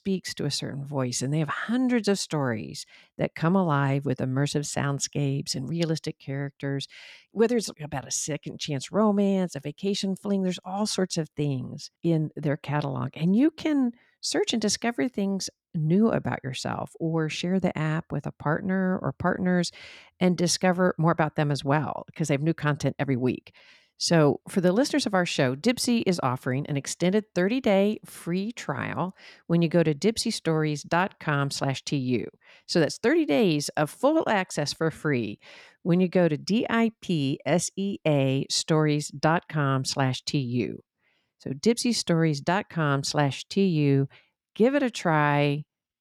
to a certain voice. And they have hundreds of stories that come alive with immersive soundscapes and realistic characters, whether it's about a second chance romance, a vacation fling, there's all sorts of things in their catalog. And you can search and discover things new about yourself or share the app with a partner or partners and discover more about them as well, because they have new content every week. So for the listeners of our show, Dipsy is offering an extended 30-day free trial when you go to dipsystories.com slash T U. So that's 30 days of full access for free. When you go to D I P S E A stories.com slash T U. So dipsystories.com slash T U, give it a try.